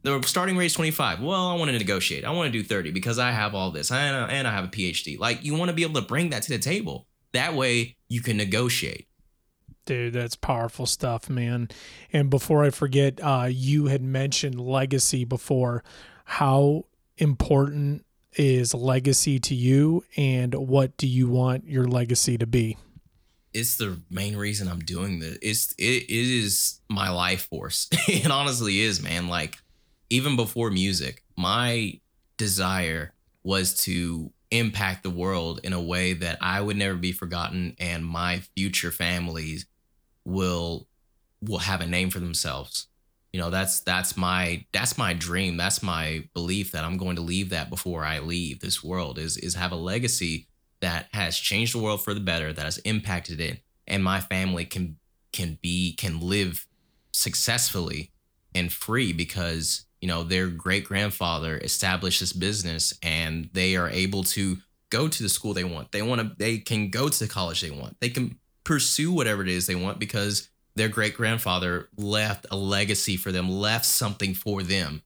they're starting rate's 25 well i want to negotiate i want to do 30 because i have all this and I, and I have a phd like you want to be able to bring that to the table that way you can negotiate Dude, that's powerful stuff, man. And before I forget, uh, you had mentioned legacy before. How important is legacy to you? And what do you want your legacy to be? It's the main reason I'm doing this. It's, it, it is my life force. it honestly is, man. Like, even before music, my desire was to impact the world in a way that I would never be forgotten and my future families will will have a name for themselves. You know, that's that's my that's my dream. That's my belief that I'm going to leave that before I leave this world is is have a legacy that has changed the world for the better, that has impacted it and my family can can be can live successfully and free because, you know, their great grandfather established this business and they are able to go to the school they want. They want to they can go to the college they want. They can Pursue whatever it is they want because their great grandfather left a legacy for them, left something for them,